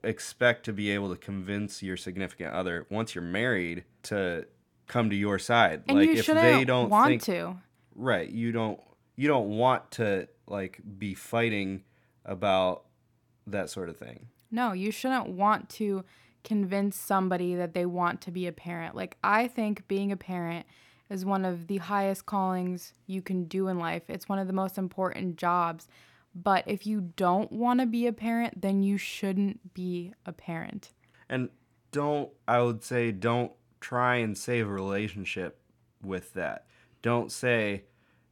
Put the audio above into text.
expect to be able to convince your significant other, once you're married, to come to your side. Like if they don't want to. Right. You don't you don't want to like be fighting about that sort of thing. No, you shouldn't want to Convince somebody that they want to be a parent. Like, I think being a parent is one of the highest callings you can do in life. It's one of the most important jobs. But if you don't want to be a parent, then you shouldn't be a parent. And don't, I would say, don't try and save a relationship with that. Don't say,